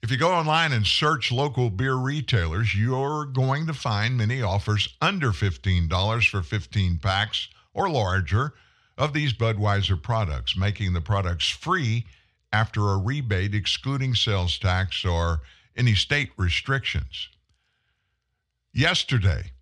If you go online and search local beer retailers, you're going to find many offers under $15 for 15 packs or larger of these Budweiser products, making the products free after a rebate excluding sales tax or any state restrictions. Yesterday,